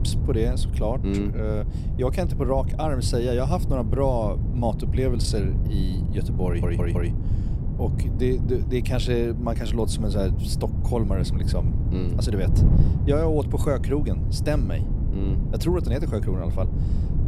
på det såklart. Mm. Jag kan inte på rak arm säga, jag har haft några bra matupplevelser i Göteborg. Och det, det, det är kanske man kanske låter som en så här stockholmare som liksom, mm. alltså du vet. Jag har åt på Sjökrogen, stäm mig. Mm. Jag tror att den heter Sjökrogen i alla fall.